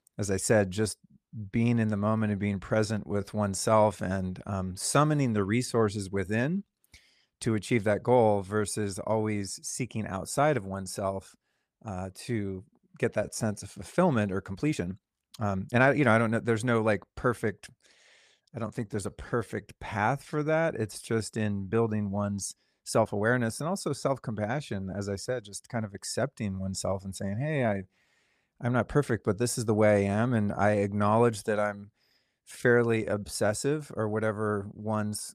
as I said, just being in the moment and being present with oneself and um, summoning the resources within to achieve that goal versus always seeking outside of oneself uh, to get that sense of fulfillment or completion. Um, and I, you know, I don't know, there's no like perfect i don't think there's a perfect path for that it's just in building one's self-awareness and also self-compassion as i said just kind of accepting oneself and saying hey I, i'm not perfect but this is the way i am and i acknowledge that i'm fairly obsessive or whatever one's